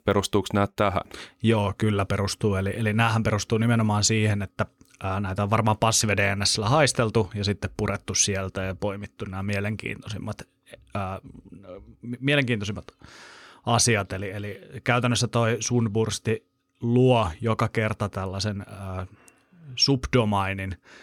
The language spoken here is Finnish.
perustuuko nämä tähän? Joo, kyllä perustuu. Eli, eli näähän perustuu nimenomaan siihen, että ää, näitä on varmaan passive dns haisteltu ja sitten purettu sieltä ja poimittu nämä mielenkiintoisimmat asiat. Eli, eli käytännössä toi Sunbursti, luo joka kerta tällaisen ä, subdomainin